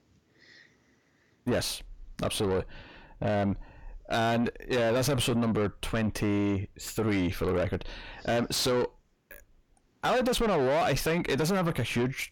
yes, absolutely. Um, and yeah, that's episode number 23 for the record. Um, so I like this one a lot. I think it doesn't have like a huge,